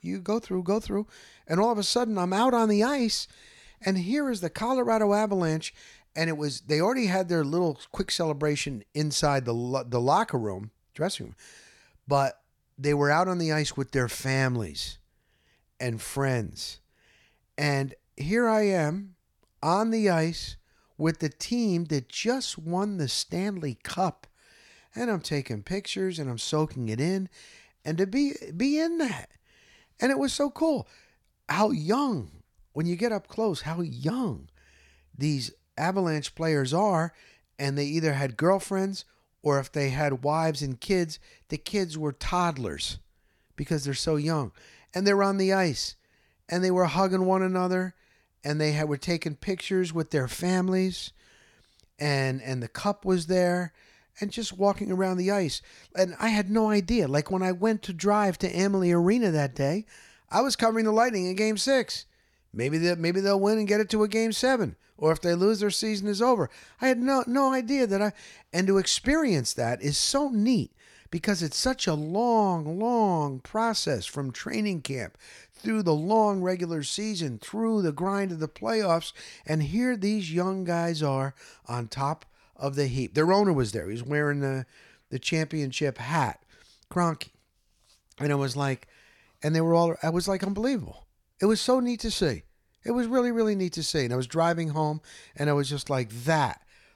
you go through, go through. And all of a sudden, I'm out on the ice, and here is the Colorado Avalanche. And it was, they already had their little quick celebration inside the, lo- the locker room, dressing room, but they were out on the ice with their families and friends. And here I am on the ice. With the team that just won the Stanley Cup. And I'm taking pictures and I'm soaking it in. And to be be in that. And it was so cool how young, when you get up close, how young these Avalanche players are. And they either had girlfriends or if they had wives and kids, the kids were toddlers because they're so young. And they're on the ice and they were hugging one another. And they had, were taking pictures with their families, and and the cup was there, and just walking around the ice. And I had no idea. Like when I went to drive to Amalie Arena that day, I was covering the Lightning in Game Six. Maybe they, maybe they'll win and get it to a Game Seven, or if they lose, their season is over. I had no no idea that I, and to experience that is so neat because it's such a long long process from training camp through the long regular season through the grind of the playoffs and here these young guys are on top of the heap their owner was there he was wearing the the championship hat cronky and i was like and they were all i was like unbelievable it was so neat to see it was really really neat to see and i was driving home and i was just like that